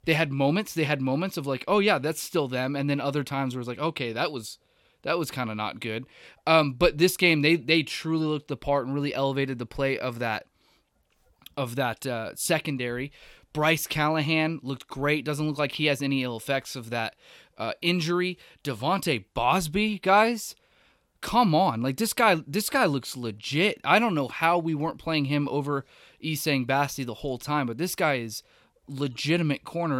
they had moments, they had moments of like, "Oh yeah, that's still them." And then other times where it was like, "Okay, that was that was kind of not good." Um, but this game they they truly looked the part and really elevated the play of that of that uh, secondary. Bryce Callahan looked great. Doesn't look like he has any ill effects of that uh, injury, Devonte Bosby, guys, come on! Like this guy, this guy looks legit. I don't know how we weren't playing him over Isang Basti the whole time, but this guy is legitimate